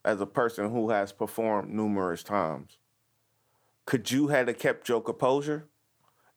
as a person who has performed numerous times could you have kept your composure